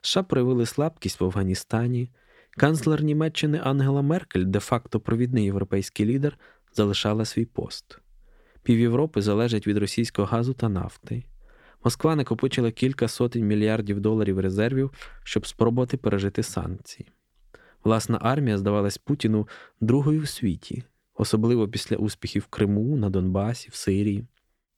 США проявили слабкість в Афганістані, канцлер Німеччини Ангела Меркель, де факто провідний європейський лідер, залишала свій пост. Пів Європи залежить від російського газу та нафти. Москва накопичила кілька сотень мільярдів доларів резервів, щоб спробувати пережити санкції. Власна армія здавалась Путіну другою в світі, особливо після успіхів в Криму, на Донбасі, в Сирії.